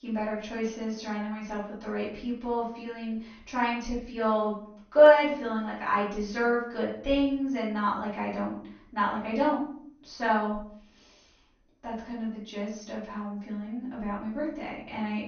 better choices, surrounding myself with the right people, feeling trying to feel good, feeling like I deserve good things and not like I don't not like I don't. So that's kind of the gist of how I'm feeling about my birthday. And